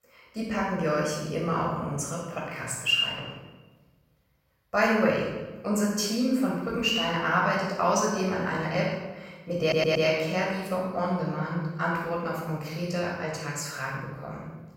Die packen wir euch wie immer auch in unsere Podcast-Beschreibung. By the way, unser Team von Brückensteine arbeitet außerdem an einer App, mit der care on-demand Antworten auf konkrete Alltagsfragen bekommen.